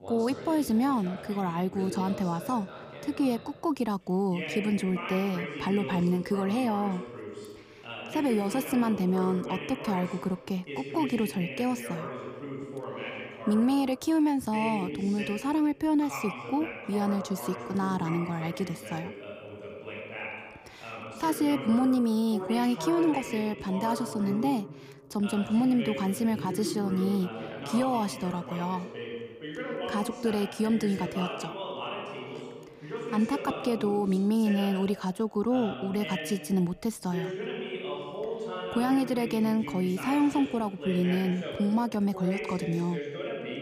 이뻐해주면 그걸 알고 저한테 와서 특유의 꾹꾹이라고 기분 좋을 때 발로 밟는 그걸 해요. 새벽 6시만 되면 어떻게 알고 그렇게 꾹꾹이로 절 깨웠어요. 밍밍이를 키우면서 동물도 사랑을 표현할 수 있고 위안을 줄수 있구나라는 걸 알게 됐어요. 사실 부모님이 고양이 키우는 것을 반대하셨었는데 점점 부모님도 관심을 가지시더니 귀여워하시더라고요. 가족들의 귀염둥이가 되었죠. 안타깝게도 밍밍이는 우리 가족으로 오래 같이 있지는 못했어요. 고양이들에게는 거의 사형성고라고 불리는 복막염에 걸렸거든요.